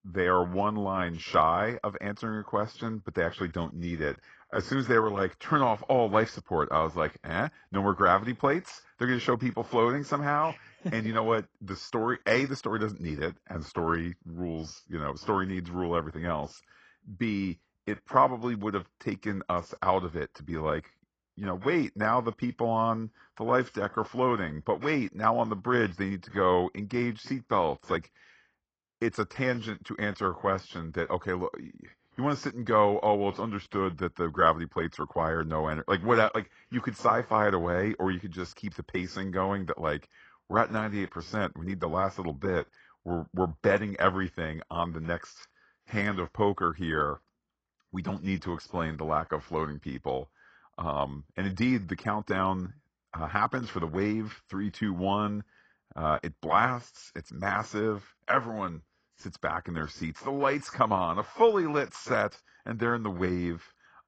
they are one line shy of answering a question, but they actually don't need it. As soon as they were like, turn off all life support, I was like, eh, no more gravity plates. They're going to show people floating somehow. And you know what? The story, A, the story doesn't need it. And story rules, you know, story needs rule everything else. B, it probably would have taken us out of it to be like, you know, wait, now the people on the life deck are floating, but wait, now on the bridge, they need to go engage seatbelts. Like, It's a tangent to answer a question that okay, you want to sit and go oh well it's understood that the gravity plates require no energy like what like you could sci fi it away or you could just keep the pacing going that like we're at ninety eight percent we need the last little bit we're we're betting everything on the next hand of poker here we don't need to explain the lack of floating people Um, and indeed the countdown uh, happens for the wave three two one Uh, it blasts it's massive everyone. Sits back in their seats. The lights come on, a fully lit set, and they're in the wave.